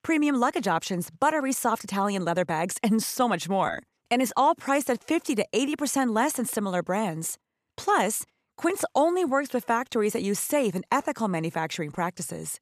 premium luggage options, buttery soft Italian leather bags, and so much more. And is all priced at 50 to 80% less than similar brands. Plus, Quince only works with factories that use safe and ethical manufacturing practices.